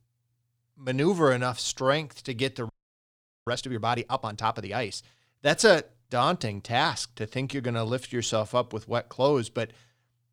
maneuver enough strength to get the rest of your body up on top of the ice, that's a daunting task to think you're going to lift yourself up with wet clothes but